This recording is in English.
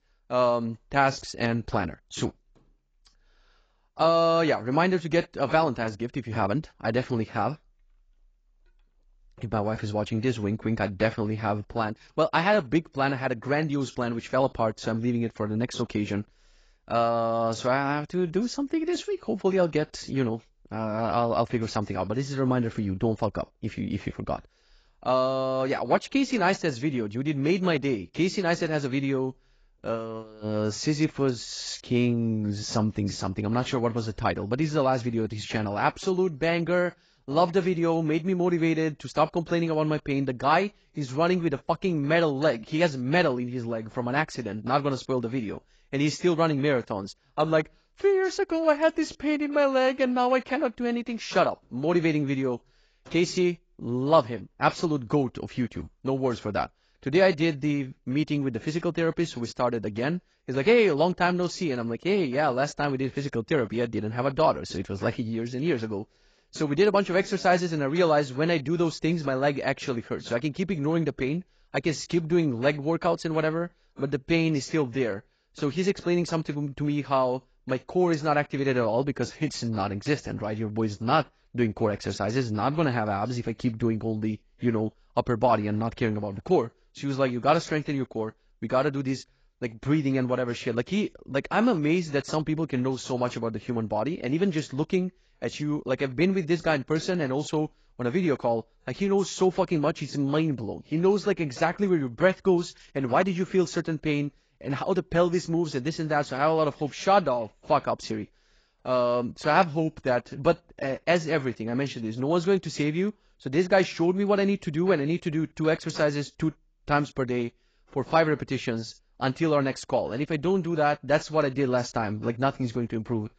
tasks and planner soon uh, yeah reminder to get a valentine's gift if you haven't i definitely have if my wife is watching this wink wink i definitely have a plan well i had a big plan i had a grandiose plan which fell apart so i'm leaving it for the next occasion uh so i have to do something this week hopefully i'll get you know uh, i'll i'll figure something out but this is a reminder for you don't fuck up if you if you forgot uh, yeah, watch Casey Neistat's video. Dude, it made my day. Casey Neistat has a video. Uh, uh, Sisyphus King something something. I'm not sure what was the title, but this is the last video of his channel. Absolute banger. loved the video. Made me motivated to stop complaining about my pain. The guy is running with a fucking metal leg. He has metal in his leg from an accident. Not gonna spoil the video. And he's still running marathons. I'm like, three years ago, I had this pain in my leg and now I cannot do anything. Shut up. Motivating video. Casey. Love him. Absolute goat of YouTube. No words for that. Today, I did the meeting with the physical therapist. Who we started again. He's like, hey, long time no see. And I'm like, hey, yeah, last time we did physical therapy, I didn't have a daughter. So it was like years and years ago. So we did a bunch of exercises, and I realized when I do those things, my leg actually hurts. So I can keep ignoring the pain. I can skip doing leg workouts and whatever, but the pain is still there. So he's explaining something to me how my core is not activated at all because it's non-existent, right? Your boy's not doing core exercises, not gonna have abs if I keep doing only, you know, upper body and not caring about the core. So he was like, You gotta strengthen your core. We gotta do this like breathing and whatever shit. Like he like I'm amazed that some people can know so much about the human body. And even just looking at you, like I've been with this guy in person and also on a video call, like he knows so fucking much he's mind-blown. He knows like exactly where your breath goes and why did you feel certain pain and how the pelvis moves and this and that so i have a lot of hope Shut the fuck up siri um, so i have hope that but as everything i mentioned this no one's going to save you so this guy showed me what i need to do and i need to do two exercises two times per day for five repetitions until our next call and if i don't do that that's what i did last time like nothing is going to improve